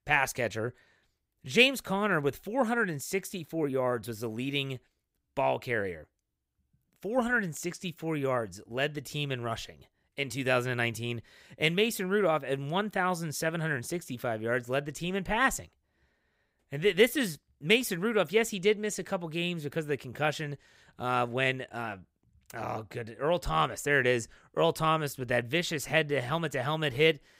pass catcher. James Connor, with 464 yards, was the leading ball carrier. 464 yards led the team in rushing in 2019, and Mason Rudolph, at 1,765 yards, led the team in passing. And th- this is Mason Rudolph. Yes, he did miss a couple games because of the concussion. Uh, when uh, oh good Earl Thomas, there it is. Earl Thomas with that vicious head to helmet to helmet hit